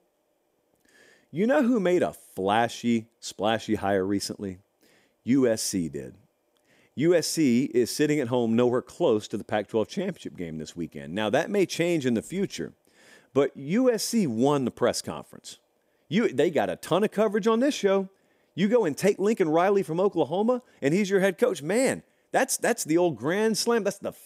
You know who made a flashy, splashy hire recently? USC did. USC is sitting at home nowhere close to the Pac 12 championship game this weekend. Now that may change in the future, but USC won the press conference. You, they got a ton of coverage on this show. You go and take Lincoln Riley from Oklahoma and he's your head coach. Man, that's, that's the old Grand Slam. That's the